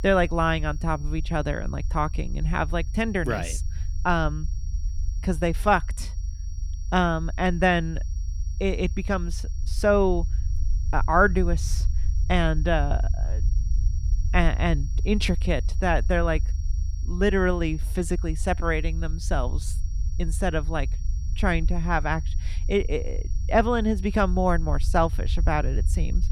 they're like lying on top of each other and like talking and have like tenderness right. um because they fucked um and then it, it becomes so uh, arduous and uh and intricate that they're like literally physically separating themselves instead of like trying to have act it, it, evelyn has become more and more selfish about it it seems